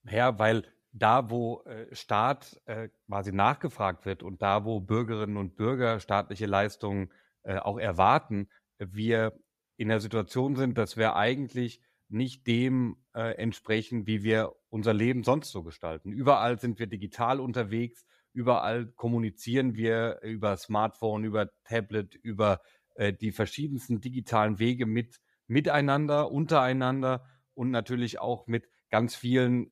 Ja, weil da, wo Staat quasi nachgefragt wird und da, wo Bürgerinnen und Bürger staatliche Leistungen auch erwarten, wir in der Situation sind, dass wir eigentlich nicht dem entsprechen, wie wir unser Leben sonst so gestalten. Überall sind wir digital unterwegs, überall kommunizieren wir über Smartphone, über Tablet, über die verschiedensten digitalen Wege mit miteinander untereinander und natürlich auch mit ganz vielen